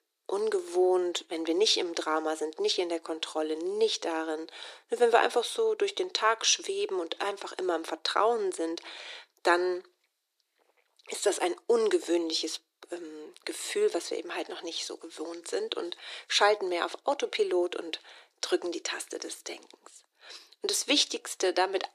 Ungewohnt, wenn wir nicht im Drama sind, nicht in der Kontrolle, nicht darin. Wenn wir einfach so durch den Tag schweben und einfach immer im Vertrauen sind, dann ist das ein ungewöhnliches ähm, Gefühl, was wir eben halt noch nicht so gewohnt sind und schalten mehr auf Autopilot und drücken die Taste des Denkens. Und das Wichtigste, damit